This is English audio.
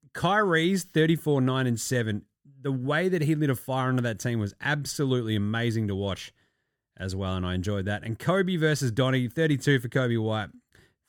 thirty four, nine and seven. The way that he lit a fire under that team was absolutely amazing to watch as well, and I enjoyed that. And Kobe versus Donnie, thirty two for Kobe White,